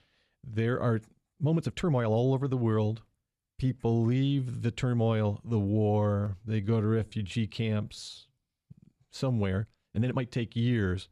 There are moments of turmoil all over the world. People leave the turmoil, the war, they go to refugee camps somewhere, and then it might take years.